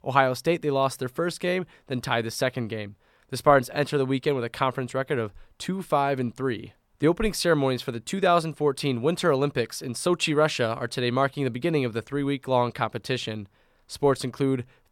Ohio State, they lost their first game then tied the second game. The Spartans enter the weekend with a conference record of 2-5 and 3. The opening ceremonies for the 2014 Winter Olympics in Sochi, Russia are today marking the beginning of the three-week-long competition. Sports include